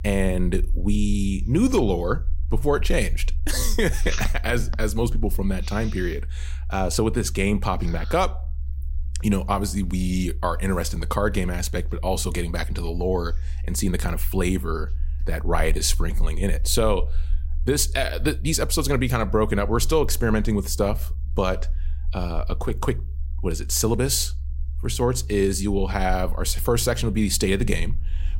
and we knew the lore before it changed, as as most people from that time period. Uh, so with this game popping back up, you know, obviously we are interested in the card game aspect, but also getting back into the lore and seeing the kind of flavor that Riot is sprinkling in it. So. This, uh, th- these episodes are going to be kind of broken up. We're still experimenting with stuff, but uh, a quick, quick, what is it, syllabus for sorts is you will have our first section will be the state of the game,